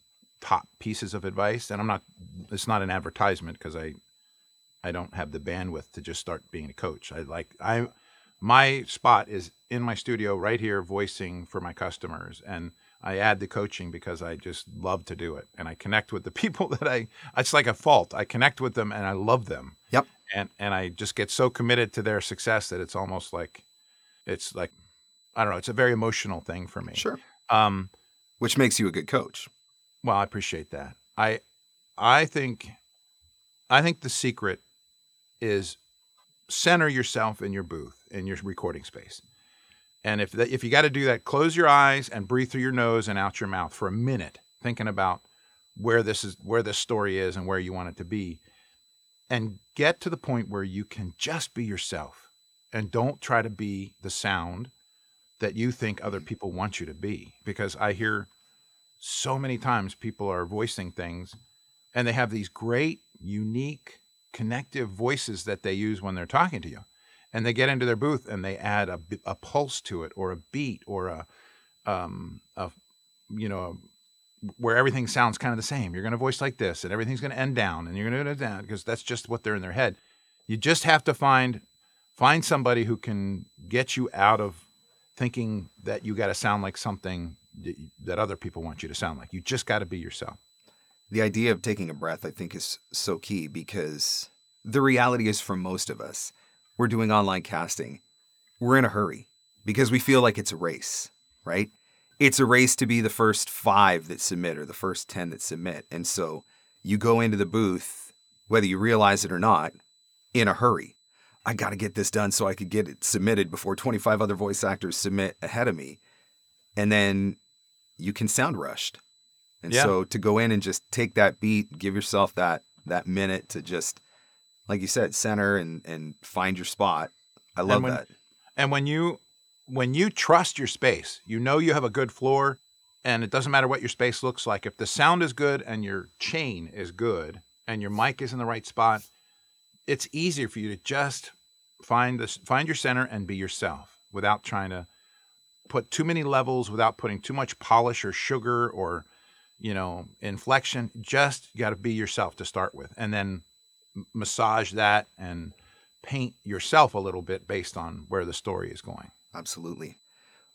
top pieces of advice and i'm not it's not an advertisement because i i don't have the bandwidth to just start being a coach i like i my spot is in my studio right here voicing for my customers and i add the coaching because i just love to do it and i connect with the people that i it's like a fault i connect with them and i love them yep and and i just get so committed to their success that it's almost like it's like i don't know it's a very emotional thing for me sure um which makes you a good coach well i appreciate that i i think i think the secret is center yourself in your booth in your recording space and if, the, if you got to do that close your eyes and breathe through your nose and out your mouth for a minute thinking about where this is where this story is and where you want it to be and get to the point where you can just be yourself and don't try to be the sound that you think other people want you to be because i hear so many times people are voicing things and they have these great unique Connective voices that they use when they're talking to you, and they get into their booth and they add a, a pulse to it or a beat or a, um, a, you know, where everything sounds kind of the same. You're gonna voice like this, and everything's gonna end down, and you're gonna end down because that's just what they're in their head. You just have to find find somebody who can get you out of thinking that you gotta sound like something that other people want you to sound like. You just gotta be yourself. The idea of taking a breath, I think, is so key because the reality is for most of us, we're doing online casting, we're in a hurry because we feel like it's a race, right? It's a race to be the first five that submit or the first 10 that submit. And so you go into the booth, whether you realize it or not, in a hurry. I got to get this done so I could get it submitted before 25 other voice actors submit ahead of me. And then you can sound rushed. And yeah. so to go in and just take that beat, give yourself that that minute to just, like you said, center and and find your spot. I love and when, that. And when you when you trust your space, you know you have a good floor, and it doesn't matter what your space looks like. If the sound is good and your chain is good and your mic is in the right spot, it's easier for you to just find this find your center and be yourself without trying to put too many levels without putting too much polish or sugar or you know, inflection, just got to be yourself to start with and then massage that and paint yourself a little bit based on where the story is going. Absolutely.